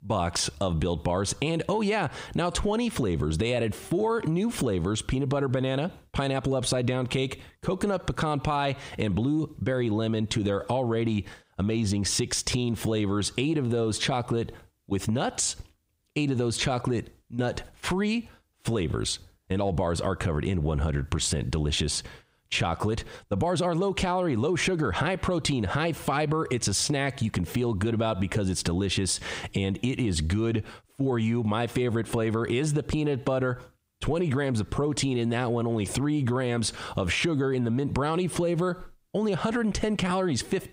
box of Built Bars. And oh, yeah, now 20 flavors. They added four new flavors peanut butter banana, pineapple upside down cake, coconut pecan pie, and blueberry lemon to their already amazing 16 flavors. Eight of those chocolate with nuts. Eight of those chocolate nut free flavors. And all bars are covered in 100% delicious chocolate. The bars are low calorie, low sugar, high protein, high fiber. It's a snack you can feel good about because it's delicious and it is good for you. My favorite flavor is the peanut butter 20 grams of protein in that one, only three grams of sugar in the mint brownie flavor, only 110 calories,